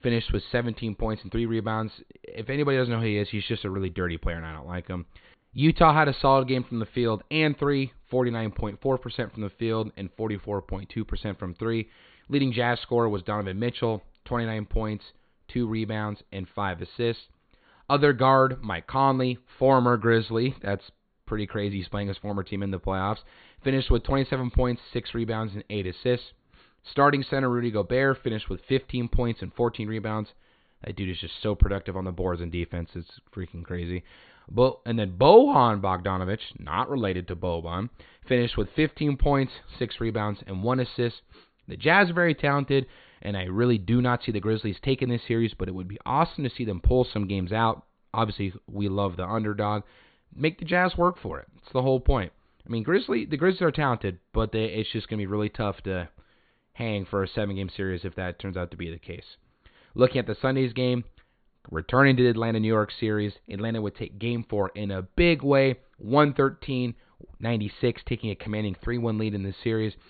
finished with 17 points and three rebounds. If anybody doesn't know who he is, he's just a really dirty player and I don't like him. Utah had a solid game from the field and three, 49.4% from the field and 44.2% from three. Leading jazz scorer was Donovan Mitchell, 29 points, two rebounds, and five assists. Other guard, Mike Conley, former Grizzly. That's pretty crazy. He's playing his former team in the playoffs. Finished with 27 points, six rebounds, and eight assists. Starting center, Rudy Gobert, finished with 15 points and 14 rebounds. That dude is just so productive on the boards and defense. It's freaking crazy. Bo- and then Bohan Bogdanovich, not related to Boban, finished with 15 points, six rebounds, and one assist. The Jazz are very talented, and I really do not see the Grizzlies taking this series, but it would be awesome to see them pull some games out. Obviously, we love the underdog. Make the Jazz work for it. That's the whole point. I mean, Grizzly, the Grizzlies are talented, but they, it's just going to be really tough to hang for a seven game series if that turns out to be the case. Looking at the Sunday's game, returning to the Atlanta New York series, Atlanta would take game four in a big way 113, 96, taking a commanding 3 1 lead in this series.